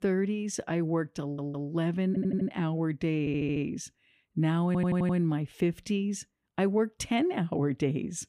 30s, I worked 11 hour days. Now in my 50s, I work 10 hour days.